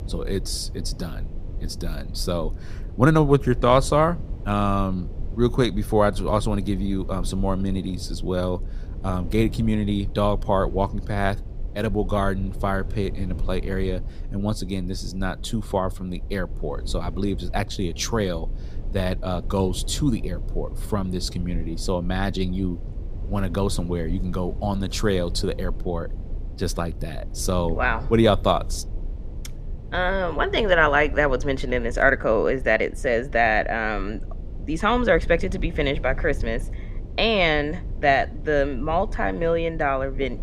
so it's it's done it's done so want to know what your thoughts are um, Real quick before, I just also want to give you um, some more amenities as well. Um, gated community, dog park, walking path, edible garden, fire pit, and a play area. And once again, this is not too far from the airport. So I believe there's actually a trail that uh, goes to the airport from this community. So imagine you want to go somewhere. You can go on the trail to the airport just like that. So wow. what are your thoughts? Um, one thing that I like that was mentioned in this article is that it says that um, – these homes are expected to be finished by Christmas, and that the multi million dollar vin-